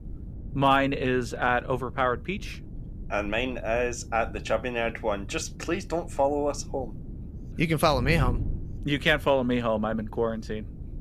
Mine is at Overpowered Peach. And mine is at the chubby nerd one. Just please don't follow us home. You can follow me home. You can't follow me home. I'm in quarantine.